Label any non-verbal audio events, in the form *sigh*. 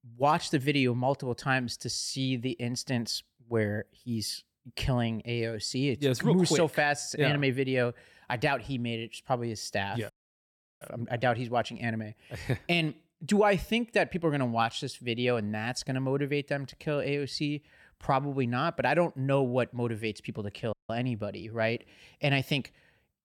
watch the video multiple times to see the instance where he's. Killing AOC, it yeah, it's moves so fast. It's yeah. Anime video. I doubt he made it. It's probably his staff. Yeah. I doubt he's watching anime. *laughs* and do I think that people are going to watch this video and that's going to motivate them to kill AOC? Probably not. But I don't know what motivates people to kill anybody, right? And I think